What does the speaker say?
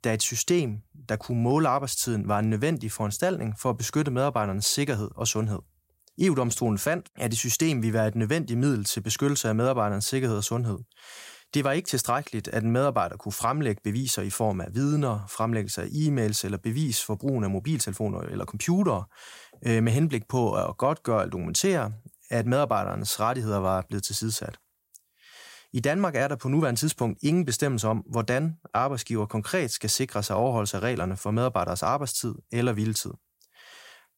da et system, der kunne måle arbejdstiden, var en nødvendig foranstaltning for at beskytte medarbejdernes sikkerhed og sundhed. EU-domstolen fandt, at et system ville være et nødvendigt middel til beskyttelse af medarbejderens sikkerhed og sundhed. Det var ikke tilstrækkeligt, at en medarbejder kunne fremlægge beviser i form af vidner, fremlæggelse af e-mails eller bevis for brugen af mobiltelefoner eller computere med henblik på at godtgøre eller dokumentere, at medarbejderens rettigheder var blevet tilsidesat. I Danmark er der på nuværende tidspunkt ingen bestemmelse om, hvordan arbejdsgiver konkret skal sikre sig overholdelse af reglerne for medarbejderes arbejdstid eller vildtid.